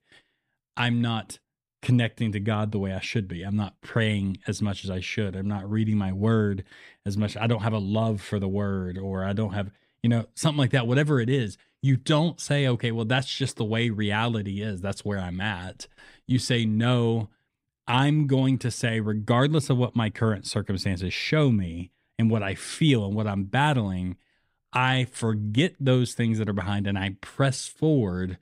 i'm not connecting to god the way i should be i'm not praying as much as i should i'm not reading my word as much i don't have a love for the word or i don't have you know something like that whatever it is you don't say okay well that's just the way reality is that's where i'm at you say no i'm going to say regardless of what my current circumstances show me and what I feel and what I'm battling, I forget those things that are behind and I press forward